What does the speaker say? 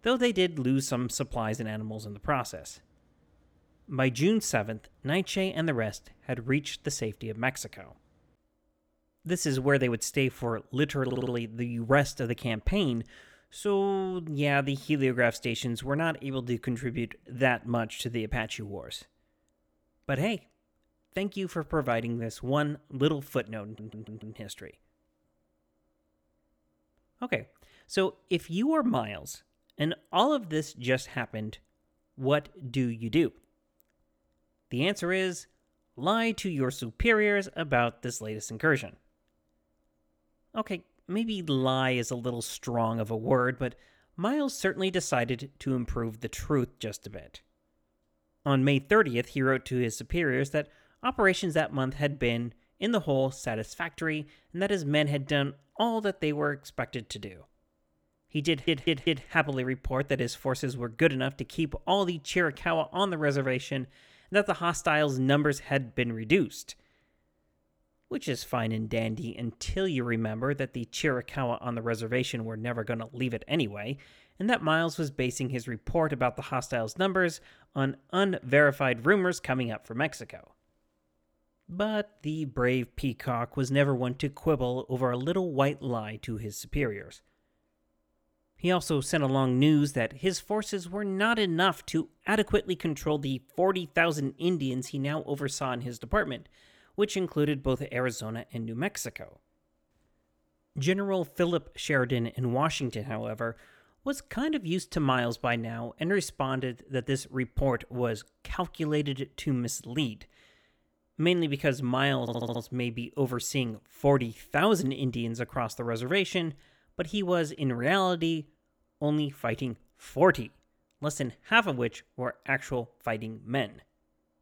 Though they did lose some supplies and animals in the process. By June 7th, Nietzsche and the rest had reached the safety of Mexico. This is where they would stay for literally the rest of the campaign, so yeah, the heliograph stations were not able to contribute that much to the Apache Wars. But hey, thank you for providing this one little footnote in history. Okay, so if you are Miles, and all of this just happened. What do you do? The answer is lie to your superiors about this latest incursion. Okay, maybe lie is a little strong of a word, but Miles certainly decided to improve the truth just a bit. On May 30th, he wrote to his superiors that operations that month had been, in the whole, satisfactory and that his men had done all that they were expected to do. He did happily report that his forces were good enough to keep all the Chiricahua on the reservation and that the hostiles' numbers had been reduced. Which is fine and dandy until you remember that the Chiricahua on the reservation were never going to leave it anyway, and that Miles was basing his report about the hostiles' numbers on unverified rumors coming up from Mexico. But the brave peacock was never one to quibble over a little white lie to his superiors. He also sent along news that his forces were not enough to adequately control the 40,000 Indians he now oversaw in his department, which included both Arizona and New Mexico. General Philip Sheridan in Washington, however, was kind of used to Miles by now and responded that this report was calculated to mislead, mainly because Miles may be overseeing 40,000 Indians across the reservation, but he was in reality. Only fighting 40, less than half of which were actual fighting men.